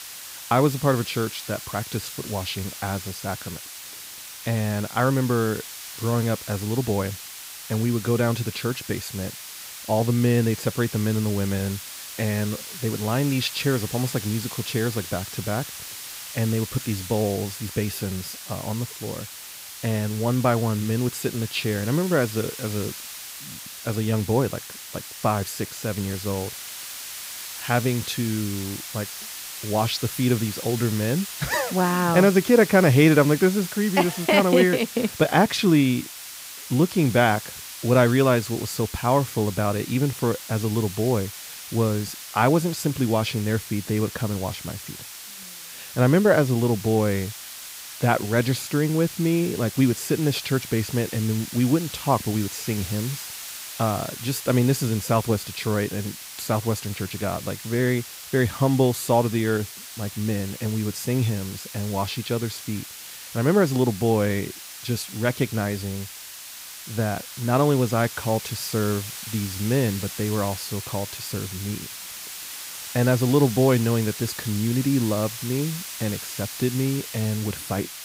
I was a part of a church that practiced foot washing as a sacrament. And I remember growing up as a little boy and we would go down to the church basement all the men they'd separate the men and the women and they would line these chairs up almost like musical chairs like back to back and they would put these bowls these basins uh, on the floor and one by one men would sit in the chair and i remember as a as a as a young boy like like five six seven years old having to like wash the feet of these older men wow and as a kid I kind of hated it. I'm like this is creepy this is kind of weird but actually looking back what I realized what was so powerful about it even for as a little boy was I wasn't simply washing their feet they would come and wash my feet mm. and I remember as a little boy that registering with me like we would sit in this church basement and we wouldn't talk but we would sing hymns uh just I mean this is in southwest Detroit and southwestern church of god like very very humble salt of the earth like men and we would sing hymns and wash each other's feet and i remember as a little boy just recognizing that not only was i called to serve these men but they were also called to serve me wow. and as a little boy knowing that this community loved me and accepted me and would fight